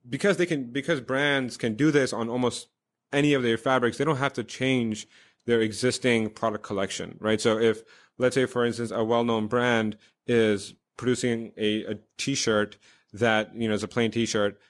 because they can, because brands can do this on almost any of their fabrics, they don't have to change their existing product collection, right? So, if let's say, for instance, a well-known brand is producing a, a t-shirt that you know is a plain t-shirt,